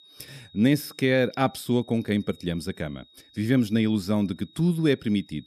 Nem sequer a pessoa com quem partilhamos a cama. Vivemos na ilusão de que tudo é